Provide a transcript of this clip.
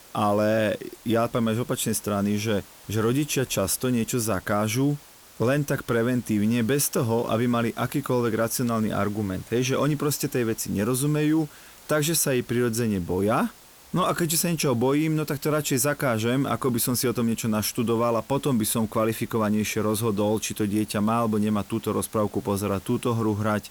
ale ja mám aj z opačnej strany, že, že rodičia často niečo zakážu len tak preventívne, bez toho, aby mali akýkoľvek racionálny argument. Hej, že oni proste tej veci nerozumejú, takže sa jej prirodzene boja. No a keďže sa niečo bojím, no tak to radšej zakážem, ako by som si o tom niečo naštudoval a potom by som kvalifikovanejšie rozhodol, či to dieťa má alebo nemá túto rozprávku pozerať, túto hru hrať,